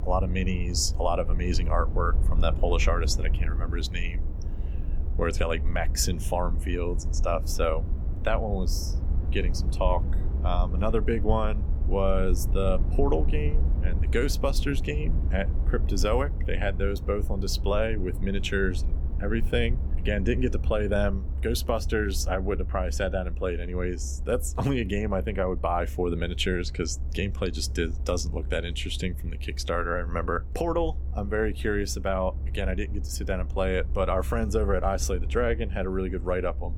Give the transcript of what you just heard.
A lot of minis, a lot of amazing artwork from that Polish artist that I can't remember his name where it's got like mechs in farm fields and stuff. So that one was getting some talk. Um, another big one was the Portal game and the Ghostbusters game at Cryptozoic. They had those both on display with miniatures and. Everything again didn't get to play them. Ghostbusters, I wouldn't have probably sat down and played anyways. That's only a game I think I would buy for the miniatures because gameplay just did, doesn't look that interesting from the Kickstarter. I remember Portal. I'm very curious about. Again, I didn't get to sit down and play it, but our friends over at Islay the Dragon had a really good write up on